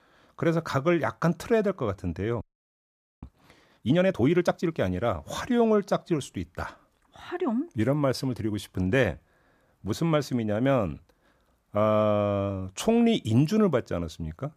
그래서 각을 약간 틀어야 될것 같은데요. 인년의 도의를 짝지을 게 아니라 활용을 짝지을 수도 있다. 활용? 이런 말씀을 드리고 싶은데 무슨 말씀이냐면 어, 총리 인준을 받지 않았습니까?